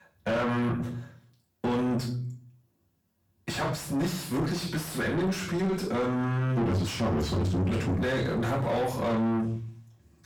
und ich habe es nicht wirklich bis zum Ende gespielt. Ähm, oh, das ist schade, das solltest du wirklich tun. Ne, und habe auch, ähm,